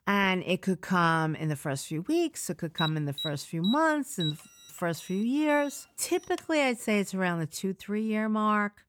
and it could come. In in the first few weeks it could come in the first few months in the first few years typically i'd say it's around the two three year mark